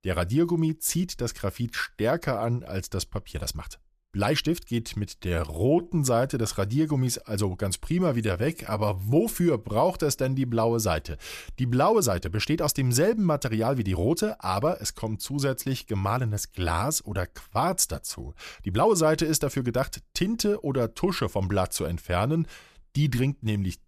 Der Radiergummi zieht das Graphit stärker an, als das Papier das macht. Bleistift geht mit der roten Seite des Radiergummis also ganz prima wieder weg, aber wofür braucht es denn die blaue Seite? Die blaue Seite besteht aus demselben Material wie die rote, aber es kommt zusätzlich gemahlenes Glas oder Quarz dazu. Die blaue Seite ist dafür gedacht, Tinte oder Tusche vom Blatt zu entfernen, die dringt nämlich